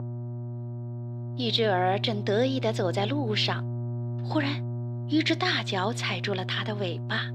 。一只儿正得意的走在路上，忽然一只大脚踩住了他的尾巴